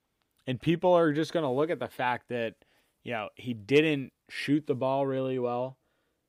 and people are just gonna look at the fact that you know he didn't shoot the ball really well,